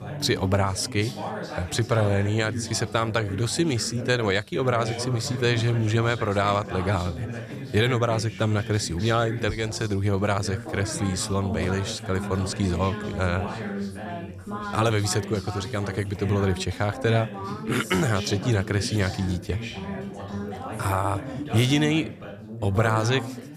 tři obrázky uh, připravený a vždycky se ptám, tak kdo si myslíte, nebo jaký obrázek si myslíte, že můžeme prodávat legálně. Jeden obrázek tam nakresí umělá inteligence, druhý obrázek kreslí Sloan Baylish z Kalifornský ZOK. Uh, ale ve výsledku, jako to říkám, tak, jak by to bylo tady v Čechách teda, a třetí nakreslí nějaký dítě. A jediný obrázek,